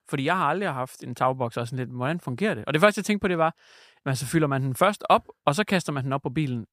Fordi jeg har aldrig haft en tagboks, og sådan lidt, hvordan fungerer det? Og det første, jeg tænkte på, det var, at så fylder man den først op, og så kaster man den op på bilen,